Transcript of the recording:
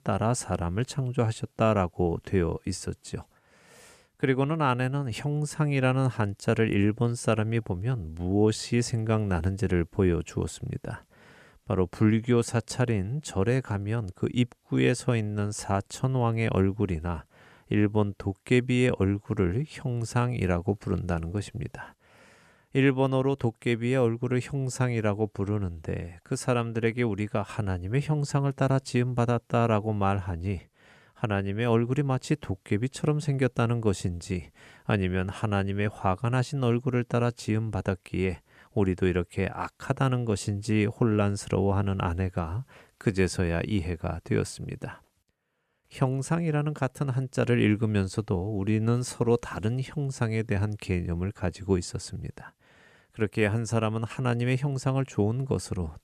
사람을 창조하셨다라고 되어 있었죠. 그리고는 안에는 형상이라는 한자를 일본 사람이 보면 무엇이 생각나는지를 보여주었습니다. 바로 불교 사찰인 절에 가면 그 입구에 서 있는 사천왕의 얼굴이나 일본 도깨비의 얼굴을 형상이라고 부른다는 것입니다. 일본어로 도깨비의 얼굴을 형상이라고 부르는데 그 사람들에게 우리가 하나님의 형상을 따라 지음받았다라고 말하니 하나님의 얼굴이 마치 도깨비처럼 생겼다는 것인지 아니면 하나님의 화가 나신 얼굴을 따라 지음받았기에 우리도 이렇게 악하다는 것인지 혼란스러워하는 아내가 그제서야 이해가 되었습니다. 형상이라는 같은 한자를 읽으면서도 우리는 서로 다른 형상에 대한 개념을 가지고 있었습니다. 그렇게 한 사람은 하나님의 형상을 좋은 것으로,